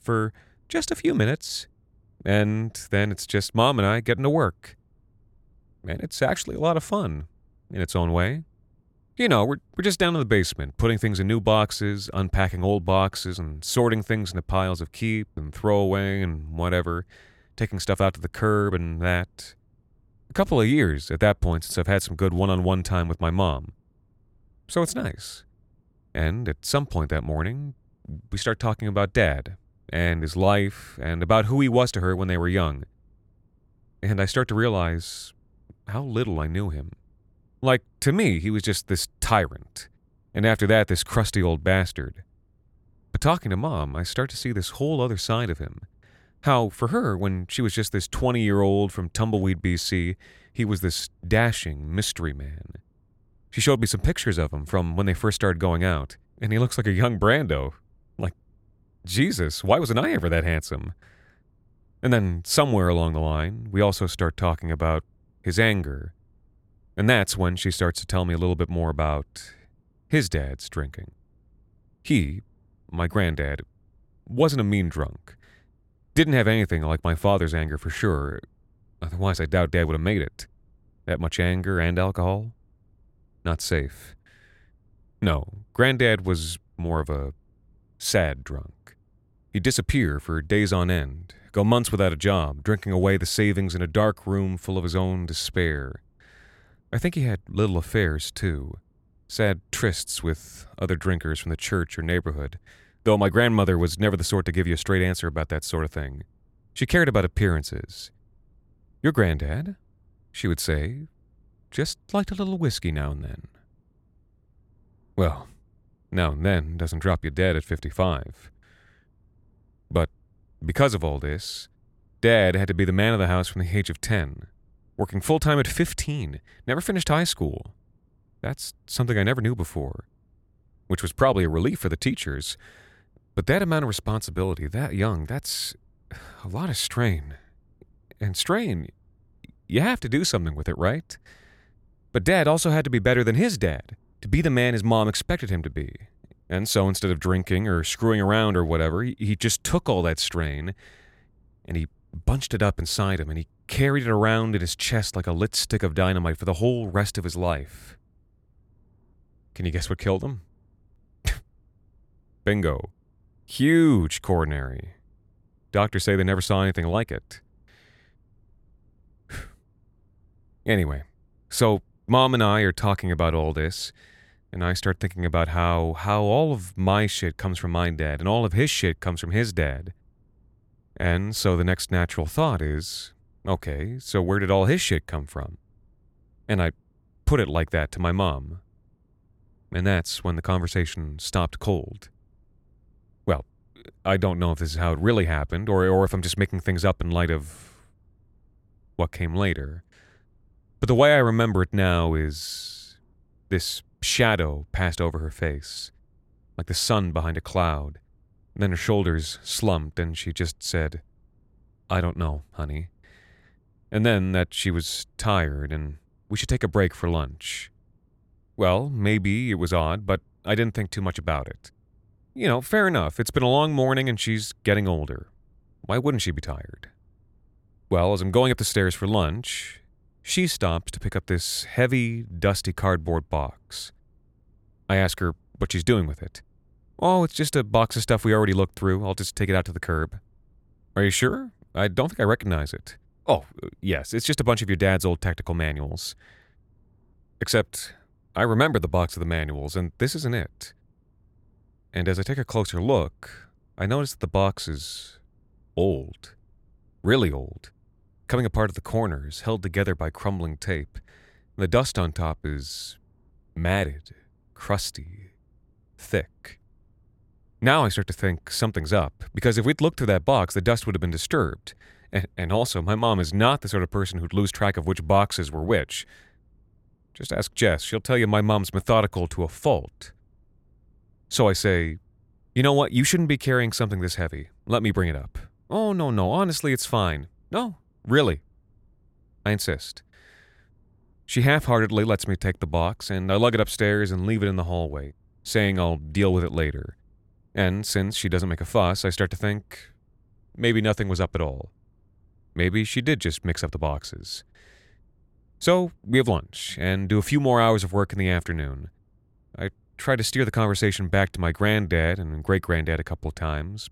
for just a few minutes. And then it's just Mom and I getting to work. And it's actually a lot of fun, in its own way. You know, we're, we're just down in the basement, putting things in new boxes, unpacking old boxes, and sorting things into piles of keep and throwaway and whatever, taking stuff out to the curb and that. A couple of years at that point since I've had some good one-on-one time with my mom. So it's nice. And at some point that morning, we start talking about dad, and his life, and about who he was to her when they were young. And I start to realize how little I knew him. Like, to me, he was just this tyrant, and after that, this crusty old bastard. But talking to Mom, I start to see this whole other side of him. How, for her, when she was just this twenty year old from Tumbleweed, BC, he was this dashing mystery man. She showed me some pictures of him from when they first started going out, and he looks like a young Brando. Like, Jesus, why wasn't I ever that handsome? And then, somewhere along the line, we also start talking about his anger. And that's when she starts to tell me a little bit more about his dad's drinking. He, my granddad, wasn't a mean drunk. Didn't have anything like my father's anger for sure. Otherwise, I doubt dad would have made it. That much anger and alcohol? Not safe. No, granddad was more of a sad drunk. He'd disappear for days on end, go months without a job, drinking away the savings in a dark room full of his own despair. I think he had little affairs, too, sad trysts with other drinkers from the church or neighborhood, though my grandmother was never the sort to give you a straight answer about that sort of thing. She cared about appearances. Your granddad, she would say, just liked a little whiskey now and then. Well, now and then doesn't drop you dead at fifty five. But because of all this, Dad had to be the man of the house from the age of ten. Working full time at 15, never finished high school. That's something I never knew before, which was probably a relief for the teachers. But that amount of responsibility, that young, that's a lot of strain. And strain, you have to do something with it, right? But Dad also had to be better than his dad to be the man his mom expected him to be. And so instead of drinking or screwing around or whatever, he just took all that strain and he bunched it up inside him and he carried it around in his chest like a lit stick of dynamite for the whole rest of his life. can you guess what killed him? bingo. huge coronary. doctors say they never saw anything like it. anyway, so mom and i are talking about all this, and i start thinking about how, how all of my shit comes from my dad, and all of his shit comes from his dad. and so the next natural thought is. Okay, so where did all his shit come from? And I put it like that to my mom. And that's when the conversation stopped cold. Well, I don't know if this is how it really happened, or, or if I'm just making things up in light of what came later. But the way I remember it now is this shadow passed over her face, like the sun behind a cloud. And then her shoulders slumped, and she just said, I don't know, honey. And then that she was tired and we should take a break for lunch. Well, maybe it was odd, but I didn't think too much about it. You know, fair enough. It's been a long morning and she's getting older. Why wouldn't she be tired? Well, as I'm going up the stairs for lunch, she stops to pick up this heavy, dusty cardboard box. I ask her what she's doing with it. Oh, it's just a box of stuff we already looked through. I'll just take it out to the curb. Are you sure? I don't think I recognize it. Oh yes, it's just a bunch of your dad's old tactical manuals. Except I remember the box of the manuals, and this isn't it. And as I take a closer look, I notice that the box is old. Really old. Coming apart at the corners, held together by crumbling tape. And the dust on top is matted, crusty, thick. Now I start to think something's up, because if we'd looked through that box, the dust would have been disturbed. And also, my mom is not the sort of person who'd lose track of which boxes were which. Just ask Jess. She'll tell you my mom's methodical to a fault. So I say, You know what? You shouldn't be carrying something this heavy. Let me bring it up. Oh, no, no. Honestly, it's fine. No, really. I insist. She half heartedly lets me take the box, and I lug it upstairs and leave it in the hallway, saying I'll deal with it later. And since she doesn't make a fuss, I start to think maybe nothing was up at all. Maybe she did just mix up the boxes. So we have lunch and do a few more hours of work in the afternoon. I try to steer the conversation back to my granddad and great granddad a couple of times,